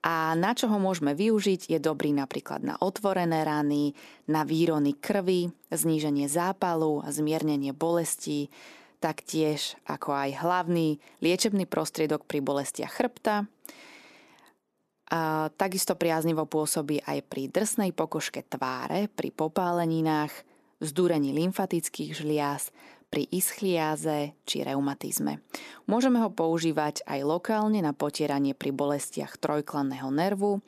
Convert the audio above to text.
a na čo ho môžeme využiť, je dobrý napríklad na otvorené rany, na výrony krvi, zníženie zápalu, zmiernenie bolesti, taktiež ako aj hlavný liečebný prostriedok pri bolestiach chrbta. takisto priaznivo pôsobí aj pri drsnej pokoške tváre, pri popáleninách, zdúrení lymfatických žliaz, pri ischliáze či reumatizme. Môžeme ho používať aj lokálne na potieranie pri bolestiach trojklanného nervu,